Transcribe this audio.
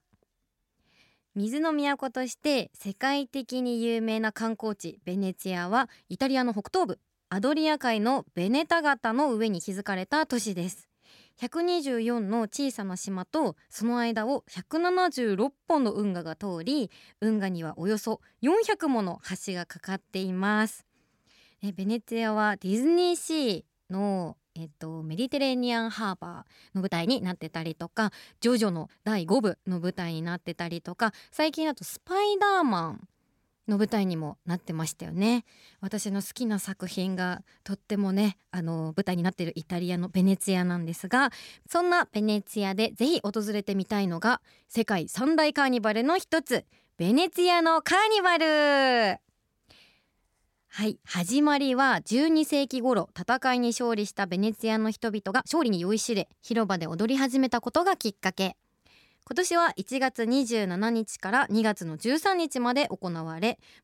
水の都として世界的に有名な観光地ベネツィアはイタリアの北東部アドリア海のベネタ型の上に築かれた都市です124の小さな島とその間を176本の運河が通り運河にはおよそ400もの橋が架かっていますベネツィアはディズニーシーの、えっと、メディテレーニアンハーバーの舞台になってたりとかジョジョの第5部の舞台になってたりとか最近だとスパイダーマン。の舞台にもなってましたよね私の好きな作品がとってもね、あのー、舞台になってるイタリアのベネツィアなんですがそんなベネツィアでぜひ訪れてみたいのが世界三大カーニバルの一つベネツィアのカーニバル、はい、始まりは12世紀頃戦いに勝利したベネツィアの人々が勝利に酔いしれ広場で踊り始めたことがきっかけ。今年は1月27日から2月の13日まで行われ